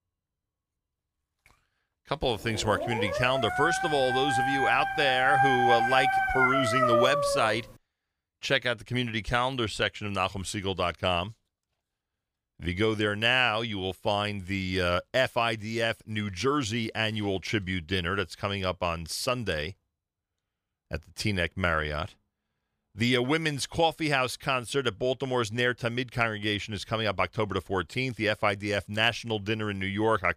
couple of things from our community calendar. First of all, those of you out there who uh, like perusing the website, check out the community calendar section of NahumSiegel.com. If you go there now, you will find the uh, FIDF New Jersey annual tribute dinner that's coming up on Sunday at the Teaneck Marriott. The uh, Women's Coffee House Concert at Baltimore's Nair mid congregation is coming up October the 14th. The FIDF National Dinner in New York,